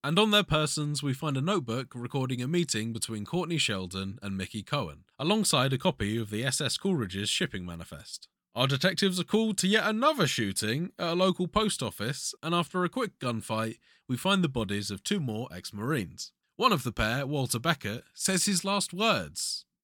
and on their persons we find a notebook recording a meeting between Courtney Sheldon and Mickey Cohen, alongside a copy of the SS Coleridge's shipping manifest. Our detectives are called to yet another shooting at a local post office, and after a quick gunfight, we find the bodies of two more ex Marines. One of the pair, Walter Beckett, says his last words